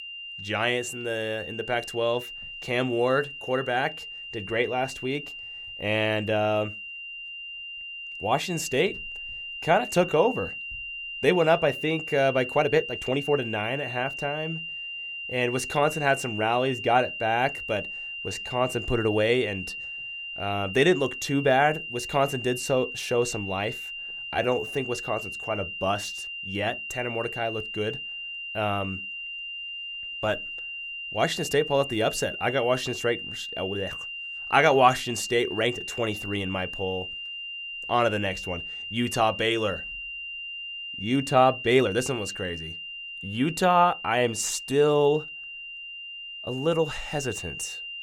Giants in the in the Pac-12. Cam Ward, quarterback, did great last week, and uh, Washington State kind of took over. They went up, I think, uh, by quite a bit, like twenty-four to nine at halftime, and Wisconsin had some rallies, got it back, but Wisconsin put it away and. Uh, they didn't look too bad. Wisconsin did so show some life. I don't think Wisconsin's quite a bust yet. Tanner Mordecai looked good, um, but Washington State pulled out the upset. I got Washington State I got Washington State ranked at twenty-three in my poll. On to the next one, Utah Baylor. Utah Baylor. This one was crazy. Utah. I am still a little hesitant